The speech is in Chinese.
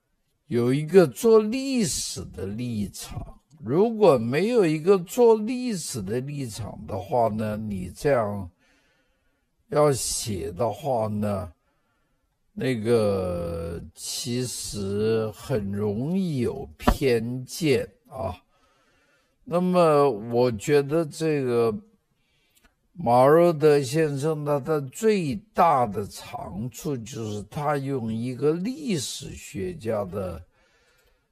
有一个做历史的立场。如果没有一个做历史的立场的话呢，你这样要写的话呢？那个其实很容易有偏见啊，那么我觉得这个马若德先生呢，他最大的长处就是他用一个历史学家的